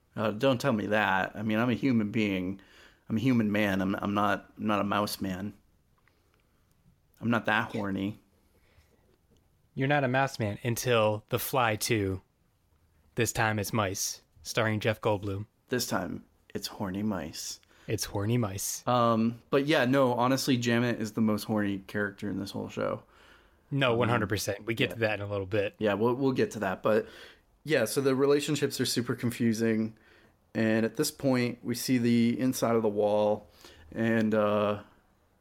Uh, don't tell me that. I mean, I'm a human being. I'm a human man. I'm I'm not I'm not a mouse man. I'm not that horny. You're not a mouse man until the fly too. This time it's mice, starring Jeff Goldblum. This time it's horny mice. It's horny mice. Um but yeah, no, honestly, Jamet is the most horny character in this whole show. No, 100%. I mean, we get yeah. to that in a little bit. Yeah, we'll we'll get to that, but yeah, so the relationships are super confusing and at this point we see the inside of the wall and uh